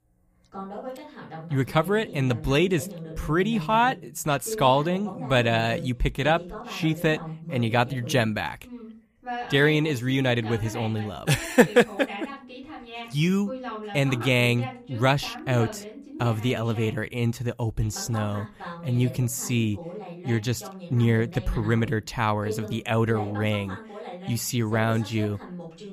you recover it and the blade is pretty hot it's not scalding but uh you pick it up sheath it and you got your gem back Darian is reunited with his only love you and the gang rush out of the elevator into the open snow and you can see you're just near the perimeter towers of the outer ring you see around you